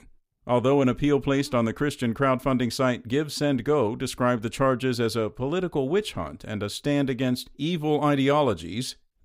although an appeal placed on the Christian crowdfunding site GiveSendGo described the charges as a political witch hunt and a stand against evil ideologies,